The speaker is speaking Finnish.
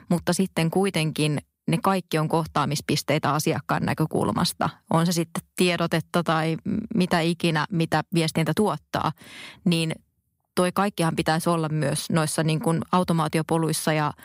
mutta sitten kuitenkin ne kaikki on kohtaamispisteitä asiakkaan näkökulmasta, on se sitten tiedotetta tai mitä ikinä, mitä viestintä tuottaa, niin Toi kaikkihan pitäisi olla myös noissa niin kuin automaatiopoluissa ja